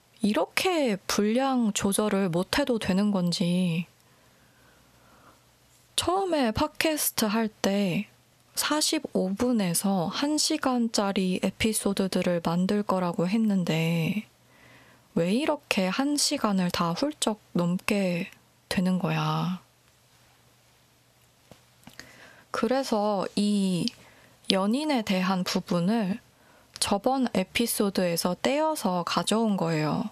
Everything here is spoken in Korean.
이렇게 분량 조절을 못해도 되는 건지. 처음에 팟캐스트 할때 45분에서 1시간짜리 에피소드들을 만들 거라고 했는데, 왜 이렇게 1시간을 다 훌쩍 넘게 되는 거야? 그래서 이 연인에 대한 부분을 저번 에피소드에서 떼어서 가져온 거예요.